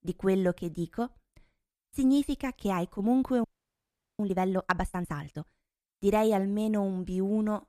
di quello che dico, significa che hai comunque un livello abbastanza alto, direi almeno un B1,